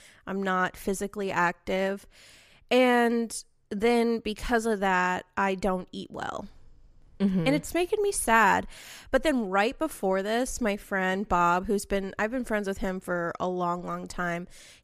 I'm not physically active. And then because of that i don't eat well mm-hmm. and it's making me sad but then right before this my friend bob who's been i've been friends with him for a long long time